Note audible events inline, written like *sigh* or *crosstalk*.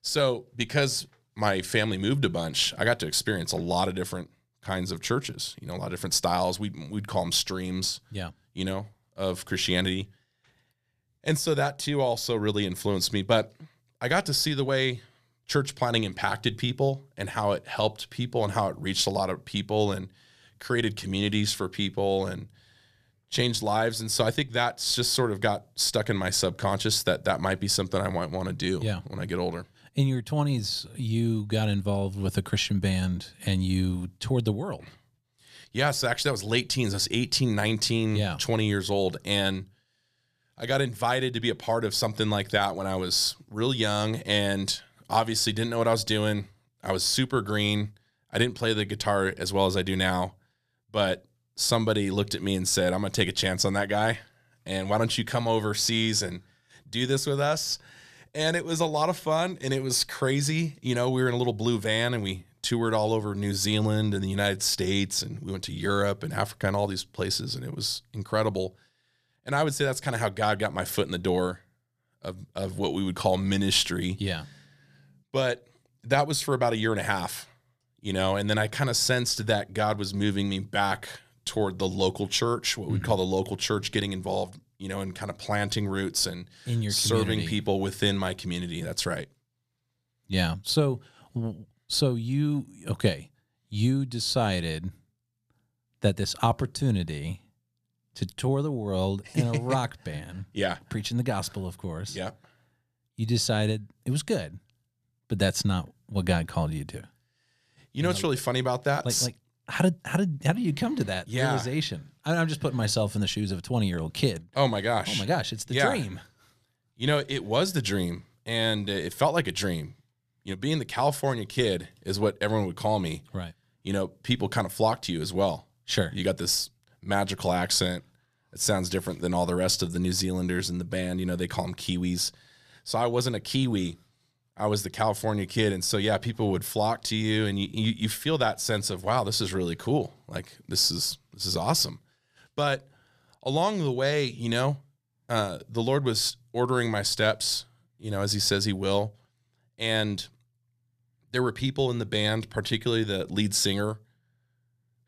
so because my family moved a bunch i got to experience a lot of different kinds of churches you know a lot of different styles we'd, we'd call them streams yeah you know of christianity and so that too also really influenced me but I got to see the way church planning impacted people and how it helped people and how it reached a lot of people and created communities for people and changed lives. And so I think that's just sort of got stuck in my subconscious that that might be something I might want to do yeah. when I get older. In your twenties, you got involved with a Christian band and you toured the world. Yes. Yeah, so actually that was late teens. I was 18, 19, yeah. 20 years old. And I got invited to be a part of something like that when I was real young and obviously didn't know what I was doing. I was super green. I didn't play the guitar as well as I do now, but somebody looked at me and said, I'm going to take a chance on that guy. And why don't you come overseas and do this with us? And it was a lot of fun and it was crazy. You know, we were in a little blue van and we toured all over New Zealand and the United States and we went to Europe and Africa and all these places. And it was incredible and i would say that's kind of how god got my foot in the door of of what we would call ministry yeah but that was for about a year and a half you know and then i kind of sensed that god was moving me back toward the local church what we mm-hmm. call the local church getting involved you know and kind of planting roots and in your serving community. people within my community that's right yeah so so you okay you decided that this opportunity to tour the world in a rock band, *laughs* yeah, preaching the gospel, of course, yeah. You decided it was good, but that's not what God called you to. You, you know, know what's really funny about that? Like, like, how did how did how did you come to that yeah. realization? I mean, I'm just putting myself in the shoes of a 20 year old kid. Oh my gosh! Oh my gosh! It's the yeah. dream. You know, it was the dream, and it felt like a dream. You know, being the California kid is what everyone would call me, right? You know, people kind of flock to you as well. Sure, you got this magical accent. It sounds different than all the rest of the New Zealanders in the band. You know, they call them Kiwis. So I wasn't a Kiwi. I was the California kid. And so, yeah, people would flock to you and you, you feel that sense of, wow, this is really cool. Like this is this is awesome. But along the way, you know, uh, the Lord was ordering my steps, you know, as he says he will. And there were people in the band, particularly the lead singer